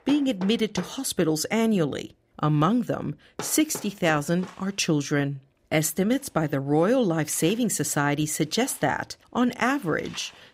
being admitted to hospitals annually. Among them, 60,000 are children. Estimates by the Royal Life Saving Society suggest that on